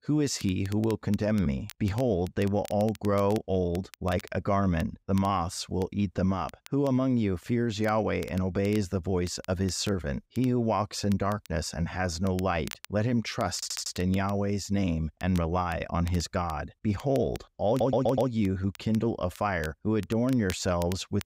Who is he who will condemn me? Behold, they will. All grow old like a garment, the moths will eat them up. Who among you fears Yahweh and obeys the voice of his servant? He who walks in darkness and has no light, let him trust in Yahweh's name and rely on his God. Behold, all you who kindle a fire, who adorn yourselves